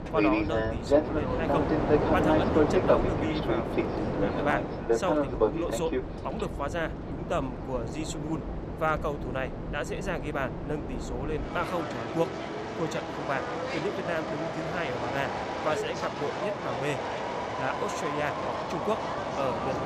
qua đó nâng tỷ số lên 2-0. Bàn thắng ấn định trận đấu được ghi vào phút thứ 83 sau tình huống lộn lộ xộn bóng được phá ra đúng tầm của Ji sung và cầu thủ này đã dễ dàng ghi bàn nâng tỷ số lên 3-0 cho Hàn Quốc. Thua trận 0-3, tuyển nữ Việt Nam đứng thứ hai ở bảng A và sẽ gặp đội nhất bảng B là Australia hoặc Trung Quốc ở lượt